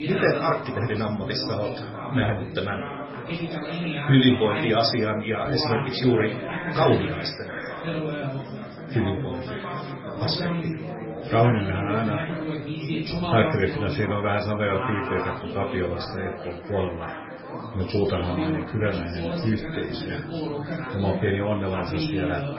miten arkkitehdin ammatissa olet nähnyt tämän hyvinvointiasian ja esimerkiksi juuri kauniaisten hyvinvointiaspektin? Kauniainenhan aina arkkitehtina siinä on vähän samoja piirteitä kuin Tapiolassa Espoon puolella. puutarhamainen, kylämäinen yhteisö. Oma pieni onnellansa siellä